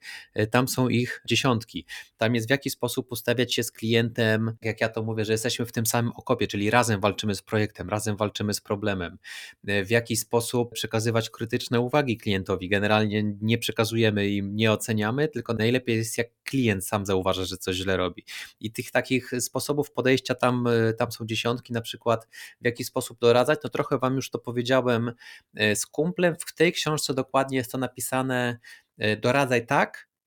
tam są ich dziesiątki. Tam jest, w jaki sposób ustawiać się z klientem, jak ja to mówię, że jesteśmy w tym samym okopie, czyli razem walczymy z projektem, razem walczymy z problemem. W jaki sposób przekazywać krytyczne uwagi klientowi? Generalnie nie przekazujemy im nie oceniamy, tylko najlepiej jest, jak klient sam zauważa, że coś źle robi. I tych takich sposobów podejścia tam są dziesiątki na przykład, w jaki sposób doradzać, to no trochę Wam już to powiedziałem z kumplem, w tej książce dokładnie jest to napisane, doradzaj tak,